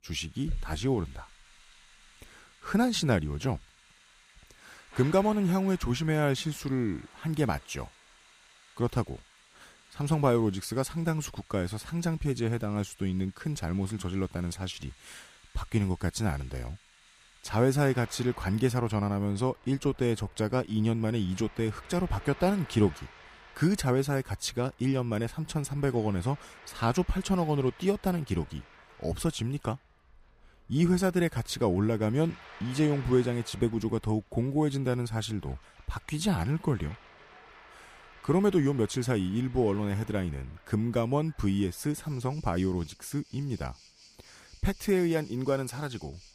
주식이 다시 오른다. 흔한 시나리오죠. 금감원은 향후에 조심해야 할 실수를 한게 맞죠. 그렇다고 삼성바이오로직스가 상당수 국가에서 상장폐지에 해당할 수도 있는 큰 잘못을 저질렀다는 사실이 바뀌는 것 같지는 않은데요. 자회사의 가치를 관계사로 전환하면서 1조대의 적자가 2년 만에 2조대의 흑자로 바뀌었다는 기록이 그 자회사의 가치가 1년 만에 3300억원에서 4조 8천억원으로 뛰었다는 기록이 없어집니까? 이 회사들의 가치가 올라가면 이재용 부회장의 지배구조가 더욱 공고해진다는 사실도 바뀌지 않을걸요? 그럼에도 요 며칠 사이 일부 언론의 헤드라인은 금감원 vs 삼성 바이오로직스입니다. 팩트에 의한 인과는 사라지고